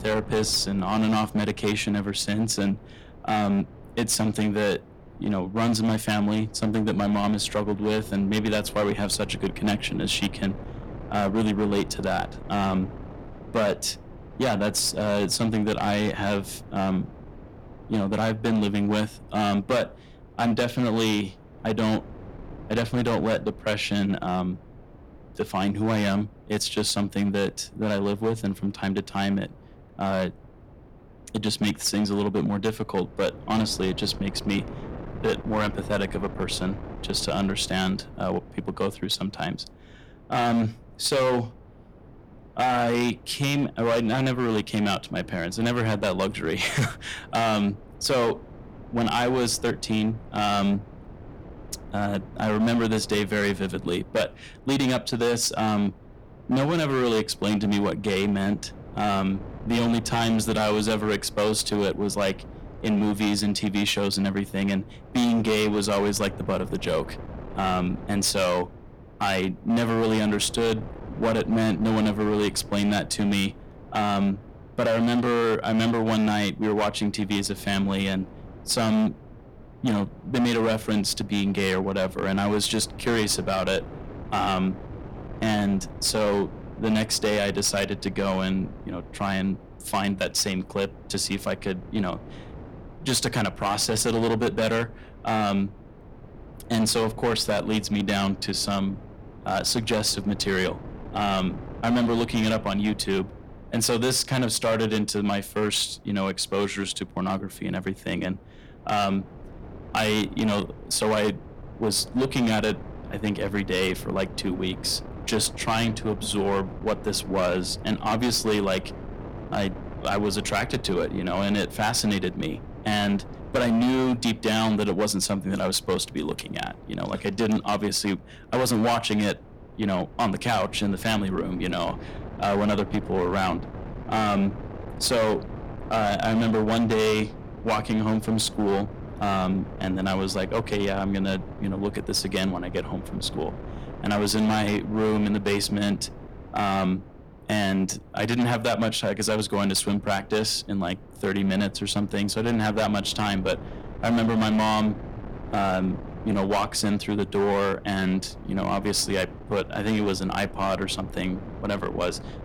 and on and off medication ever since and um it's something that you know runs in my family something that my mom has struggled with and maybe that's why we have such a good connection as she can uh really relate to that um but yeah that's uh something that I have um you know that I've been living with um but I'm definitely I don't. I definitely don't let depression um, define who I am. It's just something that that I live with, and from time to time, it uh, it just makes things a little bit more difficult. But honestly, it just makes me a bit more empathetic of a person, just to understand uh, what people go through sometimes. Um, so I came. Well, I never really came out to my parents. I never had that luxury. um, so when I was thirteen. Um, uh, i remember this day very vividly but leading up to this um, no one ever really explained to me what gay meant um, the only times that i was ever exposed to it was like in movies and tv shows and everything and being gay was always like the butt of the joke um, and so i never really understood what it meant no one ever really explained that to me um, but i remember i remember one night we were watching tv as a family and some you know they made a reference to being gay or whatever and i was just curious about it um, and so the next day i decided to go and you know try and find that same clip to see if i could you know just to kind of process it a little bit better um, and so of course that leads me down to some uh, suggestive material um, i remember looking it up on youtube and so this kind of started into my first you know exposures to pornography and everything and um, i you know so i was looking at it i think every day for like two weeks just trying to absorb what this was and obviously like i i was attracted to it you know and it fascinated me and but i knew deep down that it wasn't something that i was supposed to be looking at you know like i didn't obviously i wasn't watching it you know on the couch in the family room you know uh, when other people were around um so uh i remember one day walking home from school um, and then i was like okay yeah i'm gonna you know look at this again when i get home from school and i was in my room in the basement um, and i didn't have that much time because i was going to swim practice in like 30 minutes or something so i didn't have that much time but i remember my mom um, you know walks in through the door and you know obviously i put i think it was an ipod or something whatever it was